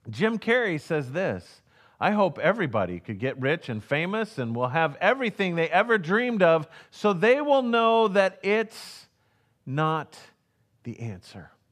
Jim Carrey says this: I hope everybody could get rich and famous and will have everything they ever dreamed of, so they will know that it's not the answer.